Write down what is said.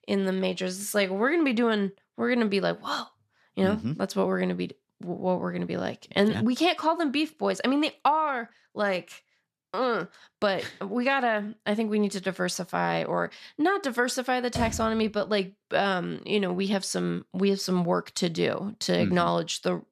in the majors, it's like we're gonna be doing, we're gonna be like, whoa, you know, mm-hmm. that's what we're gonna be, what we're gonna be like, and yeah. we can't call them beef boys, I mean, they are like. Uh, but we gotta i think we need to diversify or not diversify the taxonomy but like um you know we have some we have some work to do to acknowledge